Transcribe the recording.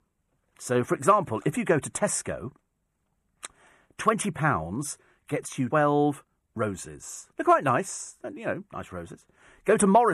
So for example, if you go to Tesco, 20 pounds gets you 12 roses. They're quite nice, you know, nice roses. Go to